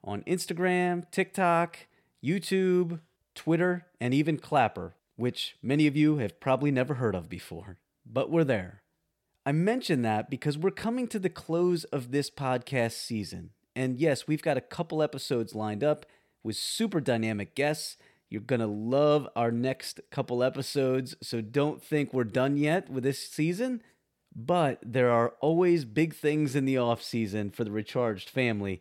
On Instagram, TikTok, YouTube, Twitter, and even Clapper, which many of you have probably never heard of before, but we're there. I mention that because we're coming to the close of this podcast season. And yes, we've got a couple episodes lined up with super dynamic guests. You're gonna love our next couple episodes, so don't think we're done yet with this season. But there are always big things in the off season for the recharged family.